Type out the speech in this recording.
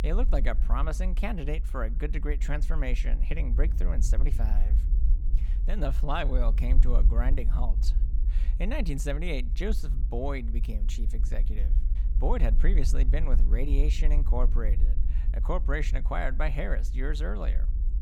It looked like a promising candidate for a good to great transformation, hitting breakthrough in 75. Then the flywheel came to a grinding halt. In 1978, Joseph Boyd became chief executive. Boyd had previously been with Radiation Incorporated, a corporation acquired by Harris years earlier.